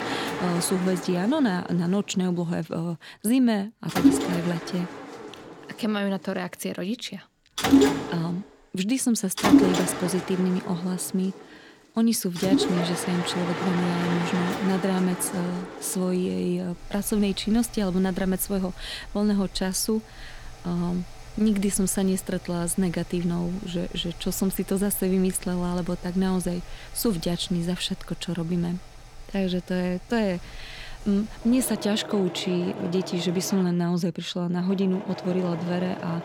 súhvezdia na, na nočné oblohe v, v zime a takisto aj v lete. Aké majú na to reakcie rodičia? Um, Vždy som sa stretla iba s pozitívnymi ohlasmi. Oni sú vďační, že sa im človek venuje aj možno nad rámec uh, svojej uh, pracovnej činnosti alebo nad rámec svojho voľného času. Uh, nikdy som sa nestretla s negatívnou, že, že čo som si to zase vymyslela, alebo tak naozaj sú vďační za všetko, čo robíme. Takže to je, to je... Mne sa ťažko učí deti, že by som len naozaj prišla na hodinu, otvorila dvere a